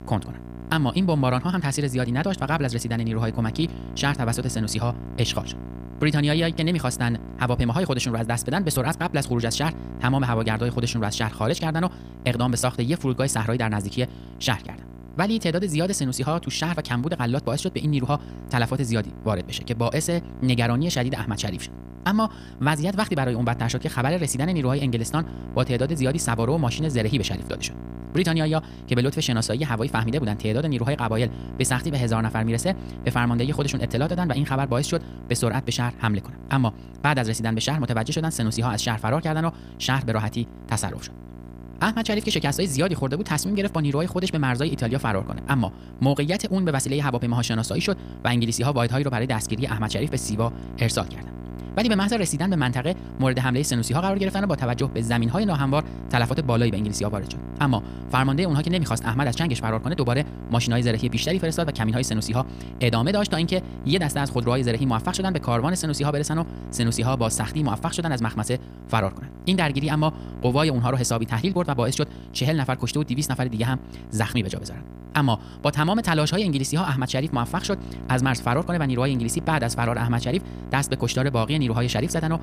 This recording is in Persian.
کند کنند اما این بمباران ها هم تاثیر زیادی نداشت و قبل از رسیدن نیروهای کمکی شهر توسط سنوسی ها اشغال شد بریتانیایی هایی که نمیخواستند هواپیماهای خودشون را از دست بدن به سرعت قبل از خروج از شهر تمام هواگردای خودشون را از شهر خارج کردند و اقدام به ساخت یک فرودگاه صحرایی در نزدیکی شهر کردند ولی تعداد زیاد سنوسی ها تو شهر و کمبود غلات باعث شد به این نیروها تلفات زیادی وارد بشه که باعث نگرانی شدید احمد شریف شد اما وضعیت وقتی برای اون بدتر شد که خبر رسیدن نیروهای انگلستان با تعداد زیادی سواره و ماشین زرهی به شریف داده شد بریتانیایی ها که به لطف شناسایی هوایی فهمیده بودند تعداد نیروهای قبایل به سختی به هزار نفر میرسه به فرماندهی خودشون اطلاع دادن و این خبر باعث شد به سرعت به شهر حمله کنند اما بعد از رسیدن به شهر متوجه شدن سنوسی ها از شهر فرار کردند و شهر به راحتی تصرف شد. احمد شریف که شکست های زیادی خورده بود تصمیم گرفت با نیروهای خودش به مرزهای ایتالیا فرار کنه اما موقعیت اون به وسیله هواپیما ها شناسایی شد و انگلیسی ها را برای دستگیری احمد شریف به سیوا ارسال کردند. ولی به محض رسیدن به منطقه مورد حمله سنوسی ها قرار گرفتن و با توجه به زمین های ناهموار تلفات بالایی به انگلیسی ها وارد شد اما فرمانده اونها که نمیخواست احمد از چنگش فرار کنه دوباره ماشین های زرهی بیشتری فرستاد و کمین های سنوسی ها ادامه داشت تا اینکه یه دسته از خودروهای زرهی موفق شدن به کاروان سنوسی ها برسن و سنوسی ها با سختی موفق شدن از مخمسه فرار کنند. این درگیری اما قوای اونها رو حسابی تحلیل برد و باعث شد چهل نفر کشته و دیویس نفر دیگه هم زخمی به بذارن. اما با تمام تلاش های انگلیسی ها احمد شریف موفق شد از مرز فرار کنه و نیروهای انگلیسی بعد از فرار احمد شریف دست به کشتار باقی نیروهای شریف زدن و